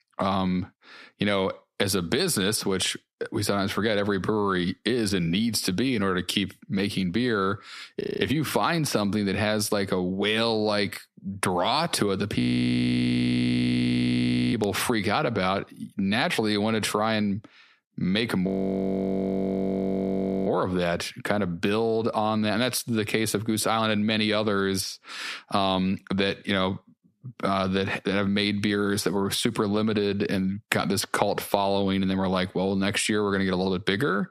um you know as a business, which we sometimes forget every brewery is and needs to be in order to keep making beer. If you find something that has like a whale like draw to it that people freak out about, naturally you want to try and make more of that, kind of build on that, and that's the case of Goose Island and many others um, that you know uh, that that have made beers that were super limited and got this cult following, and they were like, well, next year we're going to get a little bit bigger